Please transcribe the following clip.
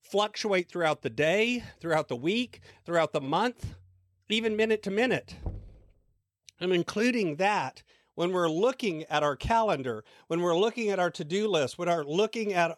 fluctuate throughout the day, throughout the week, throughout the month, even minute to minute. I'm including that when we're looking at our calendar, when we're looking at our to do list, when we're looking at